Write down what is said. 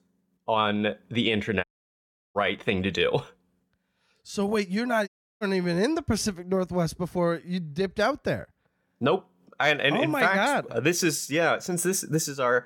on the internet right thing to do. So wait, you're not weren't even in the Pacific Northwest before you dipped out there? Nope. And, and Oh in my fact, god! This is yeah. Since this this is our,